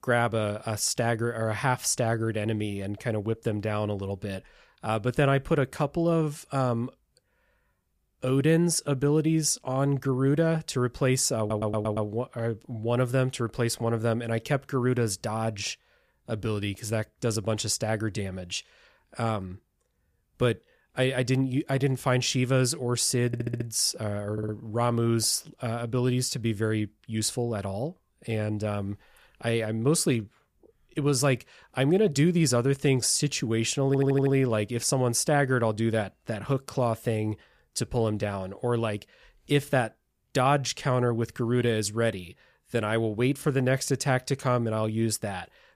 grab a, a stagger or a half staggered enemy and kind of whip them down a little bit. Uh, but then I put a couple of um, Odin's abilities on Garuda to replace uh, one of them to replace one of them, and I kept Garuda's dodge. Ability because that does a bunch of stagger damage, um, but I, I didn't I didn't find Shiva's or Sids uh, or Ramu's uh, abilities to be very useful at all. And um, I, I mostly it was like I'm gonna do these other things situationally. Like if someone's staggered, I'll do that that hook claw thing to pull him down. Or like if that dodge counter with Garuda is ready, then I will wait for the next attack to come and I'll use that.